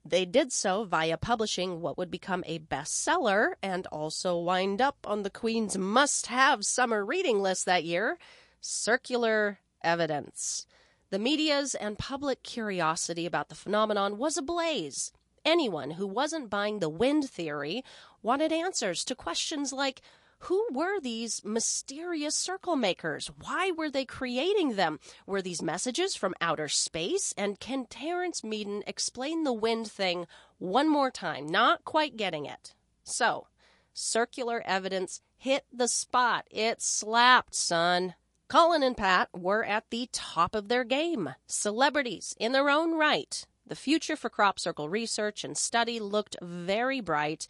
They did so via publishing what would become a bestseller and also wind up on the Queen's must have summer reading list that year circular evidence. The media's and public curiosity about the phenomenon was ablaze. Anyone who wasn't buying the wind theory wanted answers to questions like, who were these mysterious circle makers why were they creating them were these messages from outer space and can terrence meaden explain the wind thing one more time not quite getting it so. circular evidence hit the spot it slapped son colin and pat were at the top of their game celebrities in their own right the future for crop circle research and study looked very bright